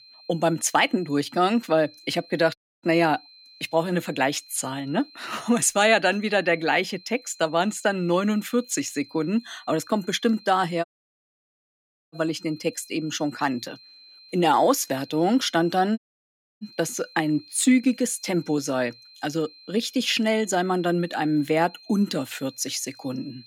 Und beim zweiten Durchgang, weil ich habe gedacht, naja, ich brauche eine Vergleichszahl, ne? Aber es war ja dann wieder der gleiche Text, da waren es dann 49 Sekunden. Aber das kommt bestimmt daher, weil ich den Text eben schon kannte. In der Auswertung stand dann, dass ein zügiges Tempo sei. Also richtig schnell sei man dann mit einem Wert unter 40 Sekunden.